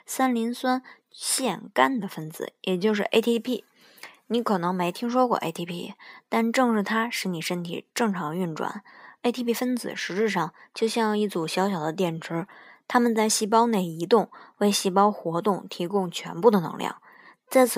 三磷酸。腺苷的分子，也就是 ATP，你可能没听说过 ATP，但正是它使你身体正常运转。ATP 分子实质上就像一组小小的电池，它们在细胞内移动，为细胞活动提供全部的能量。在